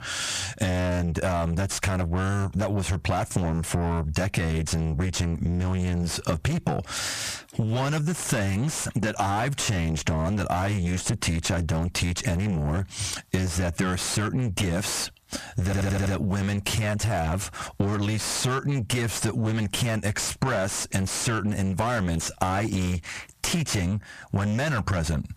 and um, that's kind of where that was her platform for decades and reaching millions of people one of the things that i've changed on that i used to teach i don't teach anymore is that there are certain gifts that women can't have or at least certain gifts that women can't express in certain environments i.e teaching when men are present